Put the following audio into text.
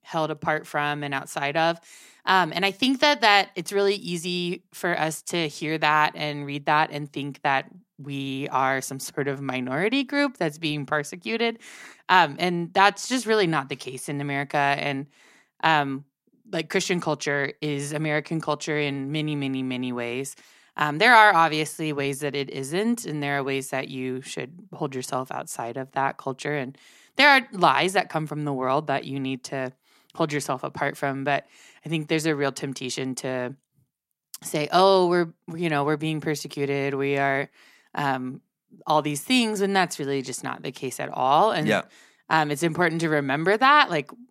held apart from and outside of. Um, and I think that that it 's really easy for us to hear that and read that and think that we are some sort of minority group that 's being persecuted um, and that 's just really not the case in america and um, like Christian culture is American culture in many many many ways. Um, there are obviously ways that it isn 't, and there are ways that you should hold yourself outside of that culture and there are lies that come from the world that you need to hold yourself apart from, but I think there's a real temptation to say, "Oh, we're you know we're being persecuted. We are um, all these things," and that's really just not the case at all. And yeah. um, it's important to remember that, like,